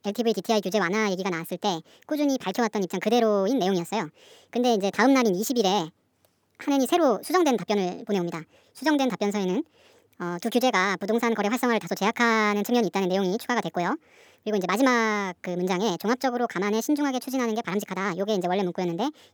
LTV DTI 규제 완화 얘기가 나왔을 때 꾸준히 밝혀왔던 입장 그대로인 내용이었어요. 근데 이제 다음 날인 20일에 하느니 새로 수정된 답변을 보내 옵니다. 수정된 답변서에는 어, 두 규제가 부동산 거래 활성화를 다소 제약하는 측면이 있다는 내용이 추가가 됐고요. 그리고 이제 마지막 그 문장에 종합적으로 감안해 신중하게 추진하는 게 바람직하다. 이게 이제 원래 문구였는데